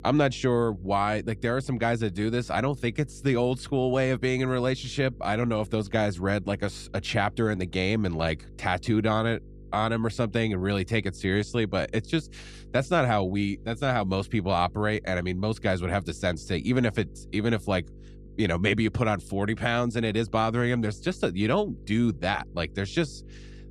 I'm not sure why. Like there are some guys that do this. I don't think it's the old school way of being in a relationship. I don't know if those guys read like a, a chapter in the game and like tattooed on it. On him or something, and really take it seriously. But it's just that's not how we. That's not how most people operate. And I mean, most guys would have the sense to even if it's even if like you know maybe you put on forty pounds and it is bothering him. There's just a you don't do that. Like there's just